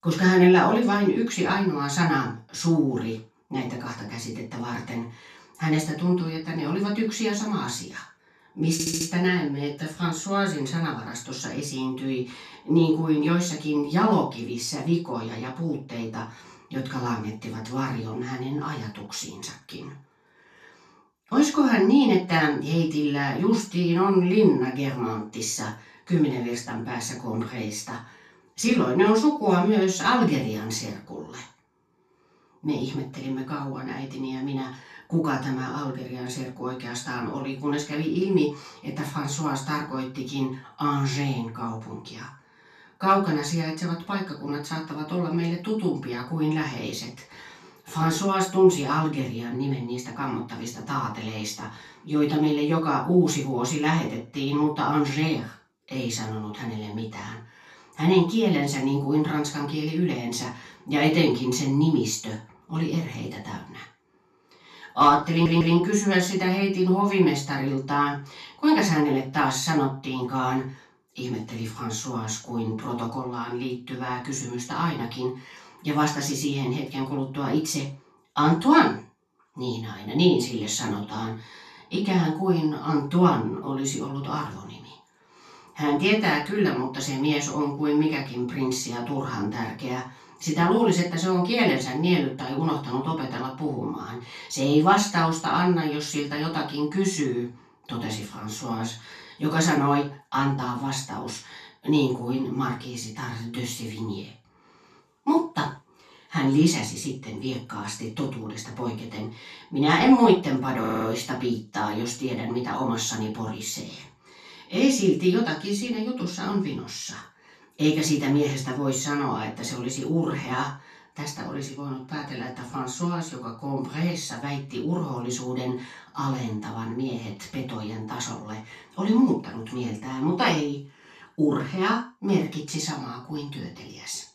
Koska hänellä oli vain yksi ainoa sana, suuri, näitä kahta käsitettä varten, hänestä tuntui, että ne olivat yksi ja sama asia mistä näemme, että Françoisin sanavarastossa esiintyi niin kuin joissakin jalokivissä vikoja ja puutteita, jotka langettivat varjon hänen ajatuksiinsakin. Olisikohan niin, että heitillä justiin on linna Germantissa, kymmenen virstan päässä kompreista. Silloin ne on sukua myös Algerian serkulle. Me ihmettelimme kauan äitini ja minä, kuka tämä Algerian serku oikeastaan oli, kunnes kävi ilmi, että François tarkoittikin Angers kaupunkia. Kaukana sijaitsevat paikkakunnat saattavat olla meille tutumpia kuin läheiset. François tunsi Algerian nimen niistä kammottavista taateleista, joita meille joka uusi vuosi lähetettiin, mutta Angers ei sanonut hänelle mitään. Hänen kielensä niin kuin ranskan kieli yleensä ja etenkin sen nimistö oli erheitä täynnä. Aattelin kysyä sitä heitin hovimestariltaan, kuinka hänelle taas sanottiinkaan, ihmetteli François kuin protokollaan liittyvää kysymystä ainakin, ja vastasi siihen hetken kuluttua itse, Antoine, niin aina niin sille sanotaan, ikään kuin Antoine olisi ollut arvonimi. Hän tietää kyllä, mutta se mies on kuin mikäkin prinssi ja turhan tärkeä. Sitä luuli, että se on kielensä niellyt tai unohtanut opetella puhumaan. Se ei vastausta anna, jos siltä jotakin kysyy, totesi François, joka sanoi antaa vastaus niin kuin markiisi Tar de Mutta. Hän lisäsi sitten viekkaasti totuudesta poiketen. Minä en muiden padoista piittaa, jos tiedän, mitä omassani porisee. Ei silti jotakin siinä jutussa on vinossa. Eikä siitä miehestä voi sanoa, että se olisi urhea. Tästä olisi voinut päätellä, että François, joka kompressa väitti urhoollisuuden alentavan miehet petojen tasolle, oli muuttanut mieltään, mutta ei. Urhea merkitsi samaa kuin työtelijässä